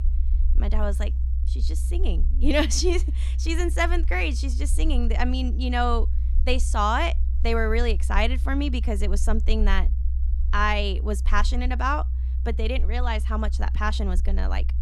and my dad was like she's just singing you know she's she's in 7th grade she's just singing i mean you know they saw it they were really excited for me because it was something that i was passionate about but they didn't realize how much that passion was going to like